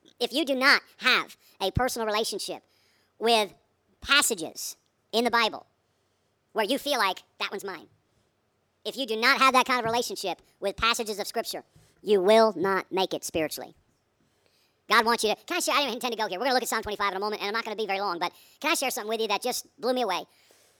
If you do not have a personal relationship with passages in the Bible where you feel like that one's mine. If you do not have that kind of relationship with passages of Scripture, you will not make it spiritually. God wants you to. Can I share? I didn't intend to go here. We're going to look at Psalm 25 in a moment, and I'm not going to be very long, but can I share something with you that just blew me away?